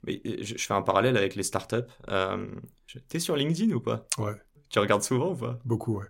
Mais je, je fais un parallèle avec les startups. Euh, t'es sur LinkedIn ou pas Ouais. Tu regardes souvent ou pas Beaucoup,